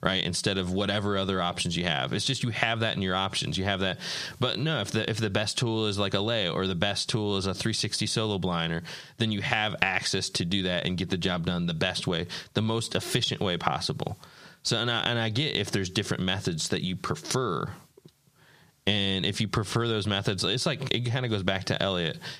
right? Instead of whatever other options you have, it's just you have that in your options. You have that, but no. If the if the best tool is like a lay, or the best tool is a three hundred and sixty solo blinder. Then you have access to do that and get the job done the best way, the most efficient way possible. So, and I, and I get if there's different methods that you prefer. And if you prefer those methods, it's like it kind of goes back to Elliot,